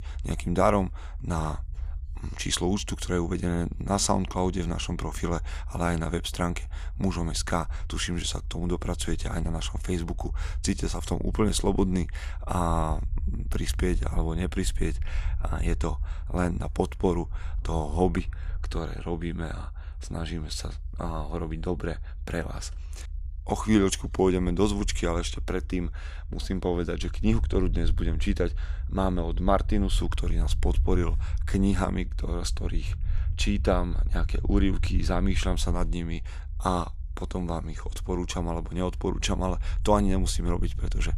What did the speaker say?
nejakým darom na Číslo účtu, ktoré je uvedené na SoundCloude v našom profile, ale aj na web stránke Mužom Tuším, že sa k tomu dopracujete aj na našom Facebooku. Cíte sa v tom úplne slobodný a prispieť alebo neprispieť. A je to len na podporu toho hobby, ktoré robíme a snažíme sa ho robiť dobre pre vás. O chvíľočku pôjdeme do zvučky, ale ešte predtým musím povedať, že knihu, ktorú dnes budem čítať, máme od Martinusu, ktorý nás podporil knihami, z ktorých čítam nejaké úryvky, zamýšľam sa nad nimi a potom vám ich odporúčam alebo neodporúčam, ale to ani nemusím robiť, pretože